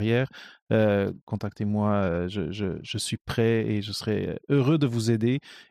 euh, contactez-moi. Je, je je suis prêt et je serai heureux de vous aider.